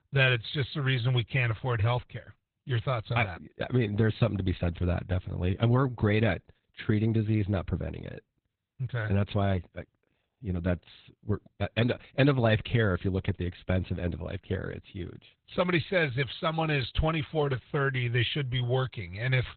that it's just a reason we can't afford health care your thoughts on I, that i mean there's something to be said for that definitely and we're great at treating disease not preventing it okay and that's why i, I you know that's end-of-life end, end of life care if you look at the expense of end-of-life care it's huge. somebody says if someone is twenty-four to thirty they should be working and if